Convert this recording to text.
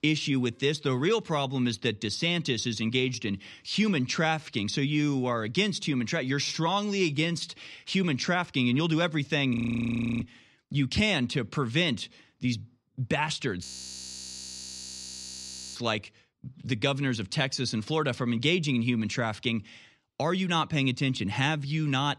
issue with this. The real problem is that DeSantis is engaged in human trafficking. So you are against human trafficking. You're strongly against human trafficking, and you'll do everything you can to prevent these bastards like the governors of Texas and Florida from engaging in human trafficking are you not paying attention have you not